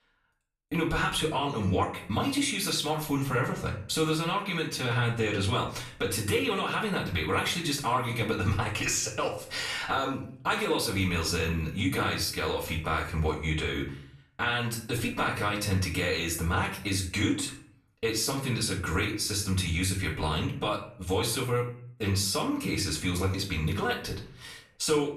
you know perhaps who aren't in work might just use a smartphone for everything, so there's an argument to had there as well, but today we're not having that debate; we're actually just arguing about the Mac itself. Um, I get lots of emails in you guys get a lot of feedback and what you do. And the feedback I tend to get is the Mac is good. It's something that's a great system to use if you're blind, but voiceover in some cases feels like it's been neglected. So